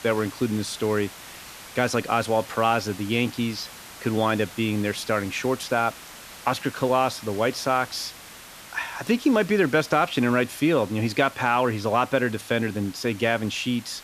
that were included in this story guys like oswald peraza the yankees could wind up being their starting shortstop oscar Colas of the white sox i think he might be their best option in right field you know, he's got power he's a lot better defender than say gavin sheets